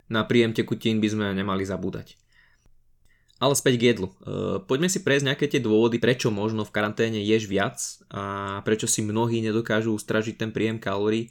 na príjem tekutín by sme nemali zabúdať. Ale späť k jedlu. Poďme si prejsť nejaké tie dôvody, prečo možno v karanténe ješ viac a prečo si mnohí nedokážu ustražiť ten príjem kalórií,